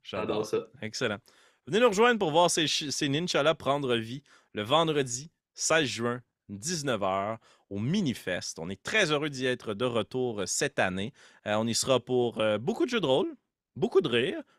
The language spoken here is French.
J'adore, J'adore ça. Excellent. Venez nous rejoindre pour voir ces, ch- ces ninjas-là prendre vie le vendredi 16 juin 19h au Minifest. On est très heureux d'y être de retour cette année. Euh, on y sera pour euh, beaucoup de jeux de rôle, beaucoup de rire,